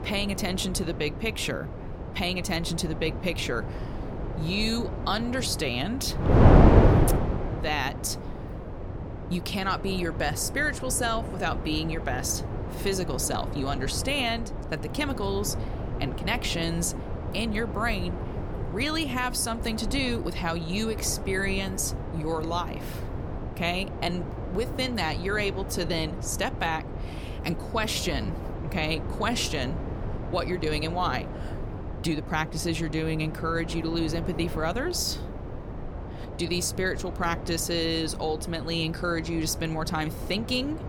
Paying attention to the big picture, paying attention to the big picture. You understand that you cannot be your best spiritual self without being your best physical self. You understand that the chemicals and connections in your brain really have something to do with how you experience your life. Okay. And within that, you're able to then step back and question, okay, question what you're doing and why. Do the practices you're doing encourage you to lose empathy for others? Do these spiritual practices ultimately encourage you to spend more time thinking